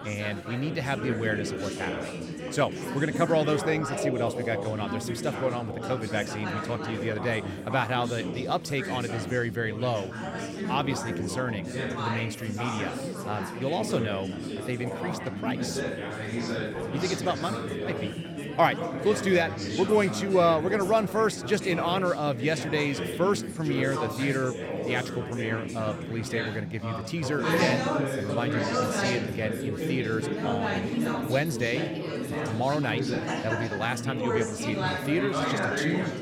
And we need to have the awareness of what's happening. So, we're going to cover all those things. Let's see what else we got going on. There's some stuff going on with the COVID vaccines. We talked to you the other day about how the, the uptake on it is very, very low. This is obviously concerning to the mainstream media. Um, you'll also know that they've increased the price. You think it's about money? Might be. All right, so let's do that. We're going to uh we're going to run first just in honor of yesterday's first premiere, the theater theatrical premiere of Police State. We're going to give you the teaser again and remind you that you can see it again in theaters on Wednesday. That's tomorrow night. That'll be the last time that you'll be able to see it in the theaters. It's just a two